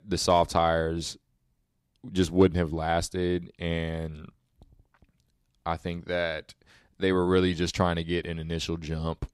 the soft tires just wouldn't have lasted and i think that they were really just trying to get an initial jump